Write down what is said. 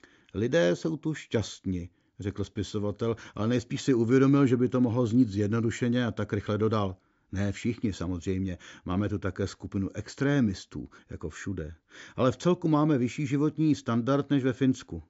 Lidé jsou tu šťastní, řekl spisovatel, ale nejspíš si uvědomil, že by to mohlo znít zjednodušeně a tak rychle dodal. Ne všichni, samozřejmě. Máme tu také skupinu extrémistů, jako všude. Ale v celku máme vyšší životní standard než ve Finsku.